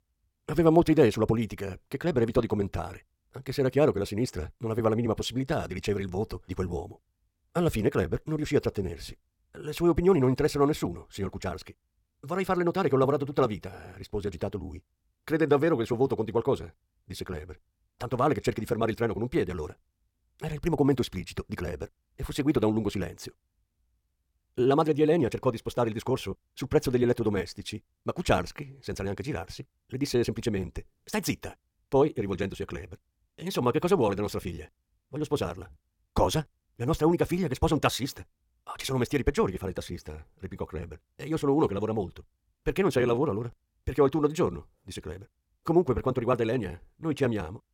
Aveva molte idee sulla politica che Kleber evitò di commentare. Anche se era chiaro che la sinistra non aveva la minima possibilità di ricevere il voto di quell'uomo. Alla fine Kleber non riuscì a trattenersi. Le sue opinioni non interessano a nessuno, signor Kucharsky. Vorrei farle notare che ho lavorato tutta la vita, rispose agitato lui. Crede davvero che il suo voto conti qualcosa? disse Kleber. Tanto vale che cerchi di fermare il treno con un piede, allora. Era il primo commento esplicito di Kleber e fu seguito da un lungo silenzio. La madre di Elenia cercò di spostare il discorso sul prezzo degli elettrodomestici, ma Kuciarski, senza neanche girarsi, le disse semplicemente Stai zitta. Poi, rivolgendosi a Kleber, e Insomma, che cosa vuole da nostra figlia? Voglio sposarla. Cosa? La nostra unica figlia che sposa un tassista. Oh, ci sono mestieri peggiori che fare il tassista, replicò Krebs. E io sono uno che lavora molto. Perché non sei al lavoro allora? Perché ho il turno di giorno, disse Krebs. Comunque, per quanto riguarda Elenia, noi ci amiamo